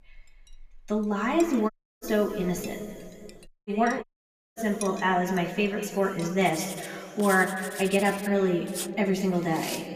the lies weren't so innocent. weren't simple as my favorite sport is this, or I get up early every single day.